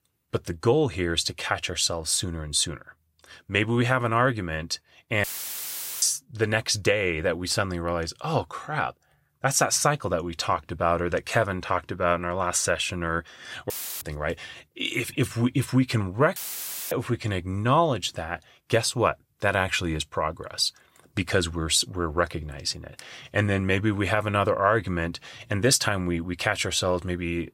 But the goal here is to catch ourselves sooner and sooner. Maybe we have an argument. And the next day that we suddenly realize, oh crap, that's that cycle that we talked about or that Kevin talked about in our last session or, or something, right? If, if we, if we can recognize that, if we can acknowledge that, guess what? That actually is progress because we're, we're recognizing it. And then maybe we have another argument and this time we, we catch ourselves maybe